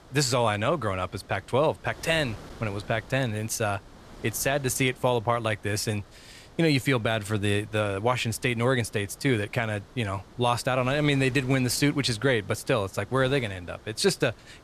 this is all I know growing up is Pac-12, Pac-10 when it was Pac-10. And It's uh, it's sad to see it fall apart like this, and you know, you feel bad for the the Washington State and Oregon States too that kind of you know lost out on. it. I mean, they did win the suit, which is great, but still, it's like where are they gonna end up? It's just a